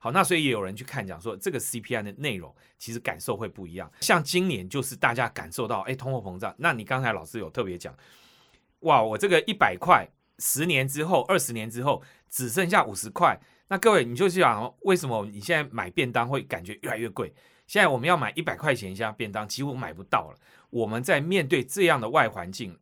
好，那所以也有人去看讲说，这个 CPI 的内容其实感受会不一样。像今年就是大家感受到，哎、欸，通货膨胀。那你刚才老师有特别讲。哇、wow,，我这个一百块，十年之后、二十年之后只剩下五十块。那各位，你就想，为什么你现在买便当会感觉越来越贵？现在我们要买一百块钱一箱便当，几乎买不到了。我们在面对这样的外环境